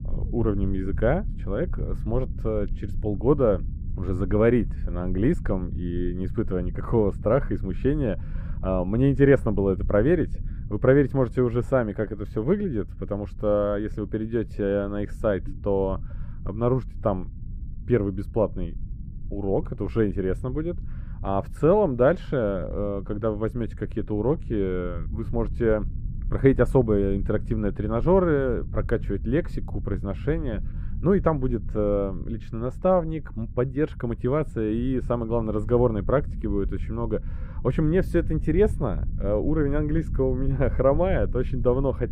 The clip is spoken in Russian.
уровнем языка, человек сможет через полгода уже заговорить на английском и не испытывая никакого страха и смущения. Мне интересно было это проверить. Вы проверить можете уже сами, как это все выглядит, потому что если вы перейдете на их сайт, то Обнаружите там первый бесплатный урок, это уже интересно будет. А в целом дальше, когда вы возьмете какие-то уроки, вы сможете... Проходить особые интерактивные тренажеры, прокачивать лексику, произношение. Ну и там будет э, личный наставник, поддержка, мотивация и самое главное, разговорной практики будет очень много. В общем, мне все это интересно. Э, уровень английского у меня хромает. Очень давно